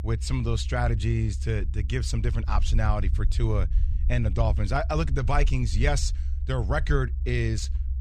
with some of those strategies to to give some different optionality for Tua and the Dolphins. I, I look at the Vikings. Yes, their record is